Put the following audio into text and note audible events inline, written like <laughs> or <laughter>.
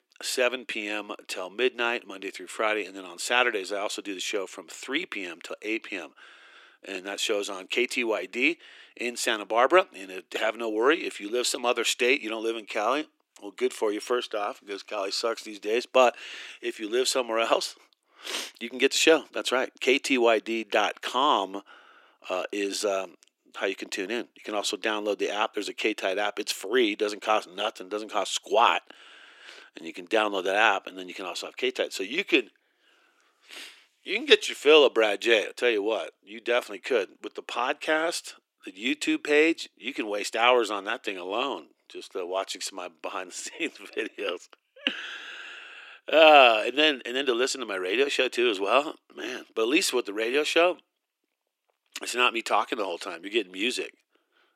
7 p.m. till midnight, Monday through Friday, and then on Saturdays I also do the show from 3 p.m. till 8 p.m. and that shows on KTYD in Santa Barbara. And have no worry if you live some other state, you don't live in Cali. Well, good for you. First off, because Cali sucks these days. But if you live somewhere else, you can get the show. That's right. KTYD.com uh, is um, how you can tune in. You can also download the app. There's a K Tide app. It's free. It doesn't cost nothing. It doesn't cost squat. And you can download that app, and then you can also have k Kite. So you can you can get your fill of Brad J. I tell you what, you definitely could with the podcast, the YouTube page. You can waste hours on that thing alone, just watching some of my behind the scenes videos. <laughs> uh, and then and then to listen to my radio show too as well, man. But at least with the radio show, it's not me talking the whole time. You're getting music,